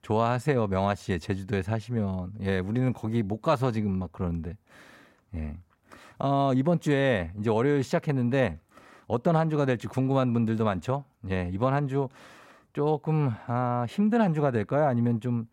좋아하세요 명아씨에 제주도에 사시면 예 우리는 거기 못 가서 지금 막 그러는데 예 어~ 이번 주에 이제 월요일 시작했는데 어떤 한 주가 될지 궁금한 분들도 많죠 예 이번 한주 조금, 아, 힘든 한 주가 될까요? 아니면 좀